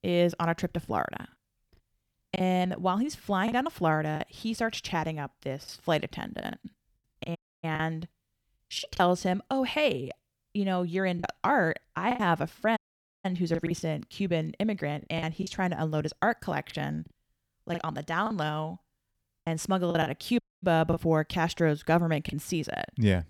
is on a trip to Florida and while he's flying down to Florida, he starts chatting up this flight attendant, and she tells him, Oh, hey, you know, you're into art. I have a friend who's a recent Cuban immigrant and he's trying to unload his art collection like on the down low and smuggle it out of Cuba before Castro's government can seize it. Yeah.